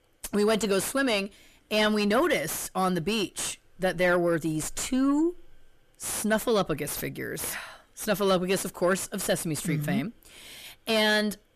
we went to go swimming and we noticed on the beach that there were these two snuffleupagus figures yeah. snuffleupagus of course of sesame street mm-hmm. fame and